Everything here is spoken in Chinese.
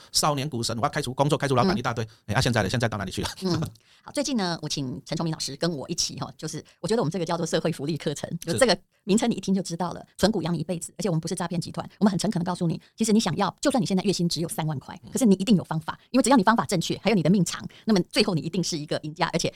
、少年股神，我要开除工作、开除老板一大堆。嗯、哎，啊，现在呢？现在到哪里去了？嗯，好，最近呢，我请陈崇明老师跟我一起哈，就是我觉得我们这个叫做社会福利课程，就是这个。名称你一听就知道了，存股养你一辈子。而且我们不是诈骗集团，我们很诚恳的告诉你，其实你想要，就算你现在月薪只有三万块，可是你一定有方法，因为只要你方法正确，还有你的命长，那么最后你一定是一个赢家，而且